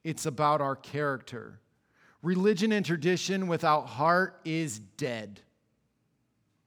it's about our character. Religion and tradition without heart is dead.